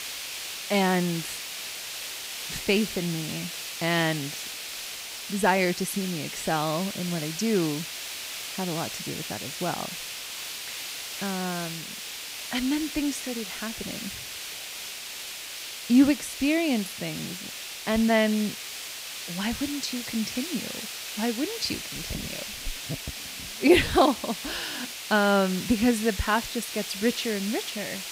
and faith in me and desire to see me excel in what I do had a lot to do with that as well. Um, and then things started happening. Yeah. You experience things and then why wouldn't you continue? why wouldn't you continue? you know, um, because the path just gets richer and richer.